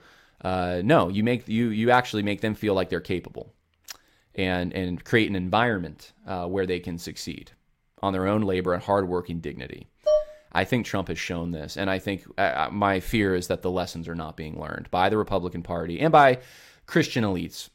no you, make, you, you actually make them feel like they're capable and, and create an environment uh, where they can succeed on their own labor and hard work and dignity I think Trump has shown this. And I think uh, my fear is that the lessons are not being learned by the Republican Party and by Christian elites